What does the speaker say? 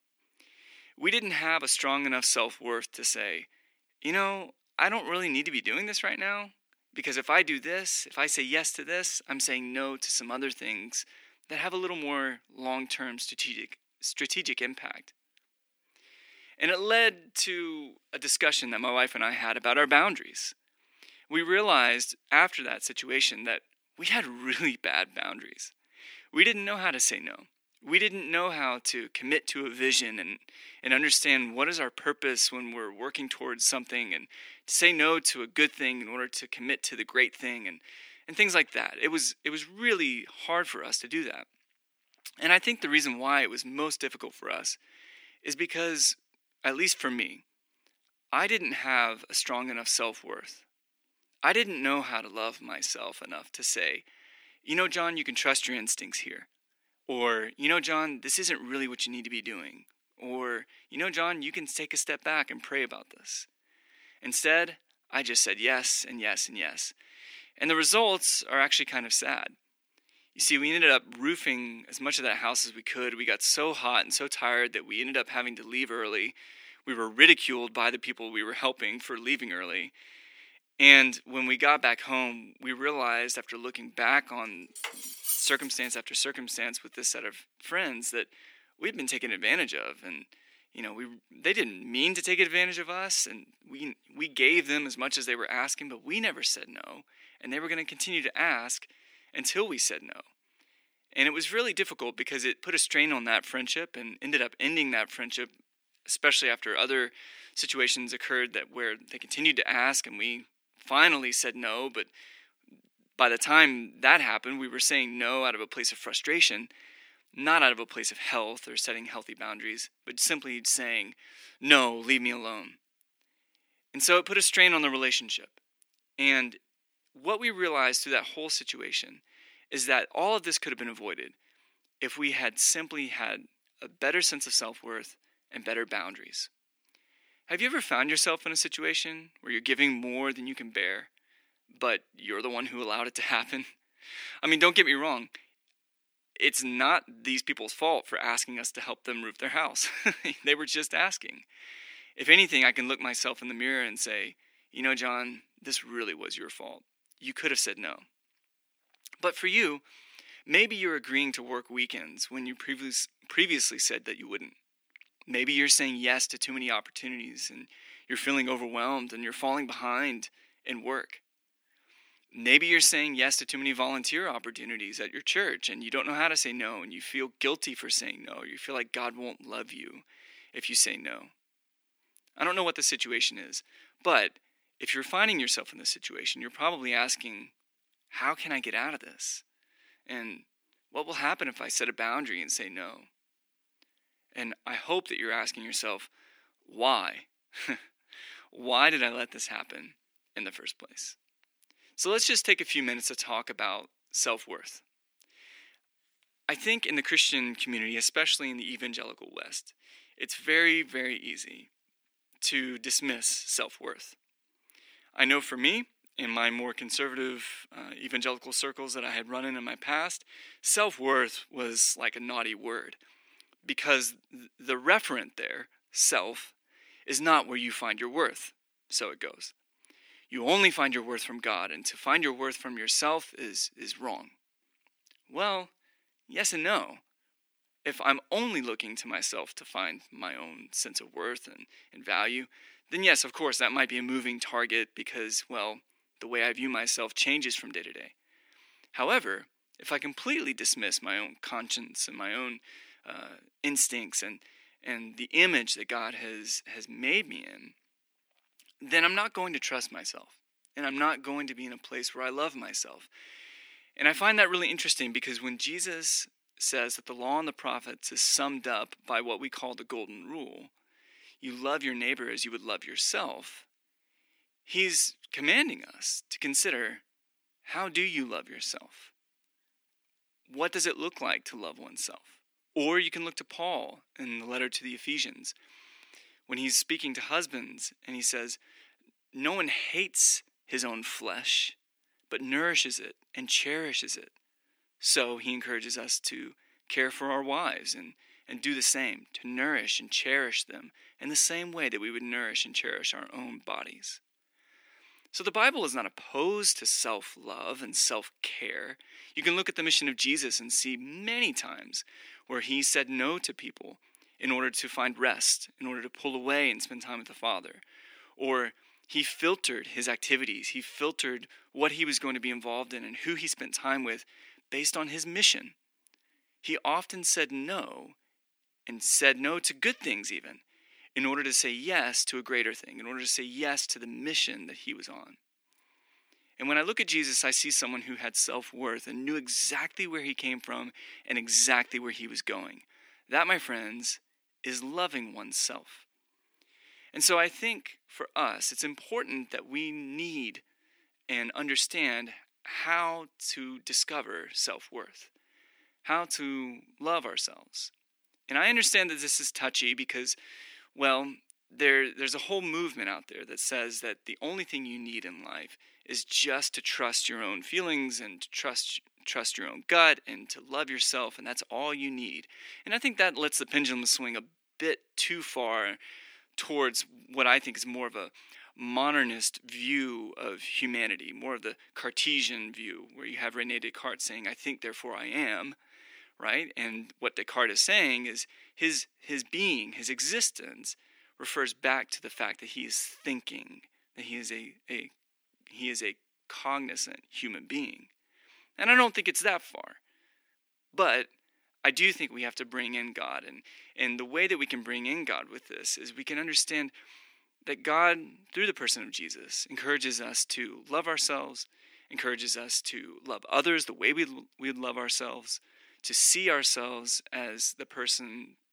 We didn't have a strong enough self-worth to say, you know, I don't really need to be doing this right now because if I do this, if I say yes to this, I'm saying no to some other things that have a little more long-term strategic strategic impact. And it led to a discussion that my wife and I had about our boundaries. We realized after that situation that we had really bad boundaries. We didn't know how to say no. We didn't know how to commit to a vision and, and understand what is our purpose when we're working towards something and to say no to a good thing in order to commit to the great thing and, and things like that. It was, it was really hard for us to do that. And I think the reason why it was most difficult for us is because, at least for me, I didn't have a strong enough self worth. I didn't know how to love myself enough to say, you know, John, you can trust your instincts here. Or, you know, John, this isn't really what you need to be doing. Or, you know, John, you can take a step back and pray about this. Instead, I just said yes and yes and yes. And the results are actually kind of sad. You see, we ended up roofing as much of that house as we could. We got so hot and so tired that we ended up having to leave early. We were ridiculed by the people we were helping for leaving early. And when we got back home, we realized after looking back on. Circumstance after circumstance with this set of friends that we' had been taken advantage of, and you know we they didn't mean to take advantage of us, and we we gave them as much as they were asking, but we never said no, and they were going to continue to ask until we said no and It was really difficult because it put a strain on that friendship and ended up ending that friendship, especially after other situations occurred that where they continued to ask, and we finally said no but by the time that happened, we were saying no out of a place of frustration, not out of a place of health or setting healthy boundaries, but simply saying, no, leave me alone. And so it put a strain on the relationship. And what we realized through that whole situation is that all of this could have been avoided if we had simply had a better sense of self worth and better boundaries. Have you ever found yourself in a situation where you're giving more than you can bear? But you're the one who allowed it to happen. I mean, don't get me wrong. It's not these people's fault for asking us to help them roof their house. they were just asking. If anything, I can look myself in the mirror and say, you know, John, this really was your fault. You could have said no. But for you, maybe you're agreeing to work weekends when you previously said that you wouldn't. Maybe you're saying yes to too many opportunities and you're feeling overwhelmed and you're falling behind in work. Maybe you're saying yes to too many volunteer opportunities at your church and you don't know how to say no, and you feel guilty for saying no. Or you feel like God won't love you if you say no. I don't know what the situation is, but if you're finding yourself in this situation, you're probably asking, How can I get out of this? And what will happen if I set a boundary and say no? And I hope that you're asking yourself, Why? Why did I let this happen in the first place? So let's just take a few minutes to talk about self worth. I think in the Christian community, especially in the evangelical West, it's very, very easy to dismiss self worth. I know for me, in my more conservative uh, evangelical circles that I had run in in my past, self worth was like a naughty word because the referent there, self, is not where you find your worth, so it goes. You only find your worth from God, and to find your worth from yourself is is wrong. Well, yes and no. If I'm only looking to myself to find my own sense of worth and, and value, then yes, of course, that might be a moving target because, well, the way I view myself changes from day to day. However, if I completely dismiss my own conscience and my own uh, instincts and, and the image that God has, has made me in, then I'm not going to trust myself, and I'm not going to be in a place where I love myself. And I find that really interesting because when Jesus says that the law and the prophets is summed up by what we call the golden rule you love your neighbor as you would love yourself, he's commanding us to consider how do you love yourself? What does it look like to love oneself? Or you can look to Paul in the letter to the Ephesians. When he's speaking to husbands, and he says, No one hates his own flesh, but nourishes it and cherishes it. So he encourages us to care for our wives and, and do the same, to nourish and cherish them in the same way that we would nourish and cherish our own bodies. So the Bible is not opposed to self love and self care. You can look at the mission of Jesus and see many times where he said no to people. In order to find rest, in order to pull away and spend time with the Father. Or he filtered his activities. He filtered what he was going to be involved in and who he spent time with based on his mission. He often said no and said no to good things, even in order to say yes to a greater thing, in order to say yes to the mission that he was on. And when I look at Jesus, I see someone who had self worth and knew exactly where he came from and exactly where he was going. That, my friends, is loving oneself. And so I think for us, it's important that we need and understand how to discover self worth, how to love ourselves. And I understand that this is touchy because, well, there, there's a whole movement out there that says that the only thing you need in life. Is just to trust your own feelings and to trust trust your own gut and to love yourself and that's all you need and I think that lets the pendulum swing a bit too far towards what I think is more of a modernist view of humanity, more of the Cartesian view where you have Rene Descartes saying "I think, therefore I am," right? And what Descartes is saying is his his being, his existence, refers back to the fact that he is thinking that he is a a he is a cognizant human being, and I don't think it's that far. But I do think we have to bring in God, and, and the way that we can bring in God with this is we can understand that God, through the person of Jesus, encourages us to love ourselves, encourages us to love others, the way we, we love ourselves, to see ourselves as the person